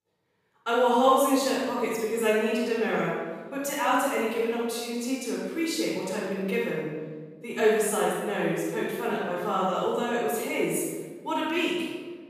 I wore holes in shirt pockets because I needed a mirror, whipped it out at any given opportunity to appreciate what I'd been given. The oversized nose poked fun at my father, although it was his. What a beak!